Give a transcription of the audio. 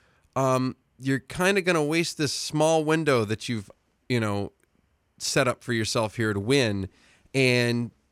um, you're kind of going to waste this small window that you've you know set up for yourself here to win. And,